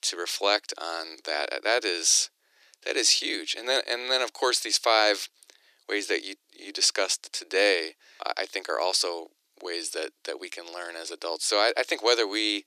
to reflect on that. That is that is huge. And then and then of course these five ways that you you discussed today, I think are also ways that, that we can learn as adults. So I, I think whether we